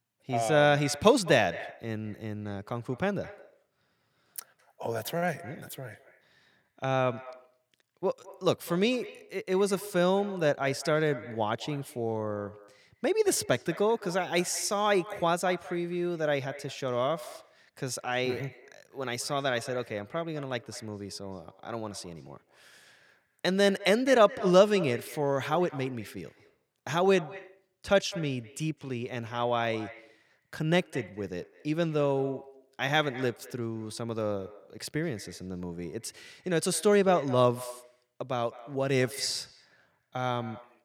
He's uh, uh, he's post dad in in uh, Kung Fu Panda. Oh, that's right. Yeah. That's right. Um, well, look, for me, it was a film that i started watching for maybe the spectacle, because i saw a quasi-preview that i had to shut off because i, mm-hmm. when i saw that, i said, okay, i'm probably going to like this movie, so i don't want to see any more. and then ended up loving it for how it made me feel, how it touched me deeply, and how i connected with it, even though i haven't lived through some of the experiences in the movie. it's, you know, it's a story about love. About what ifs, um,